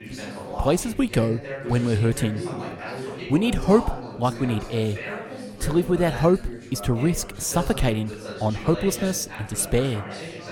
places we go when we're hurting we need hope like we need air to live without hope is to risk suffocating on hopelessness and despair.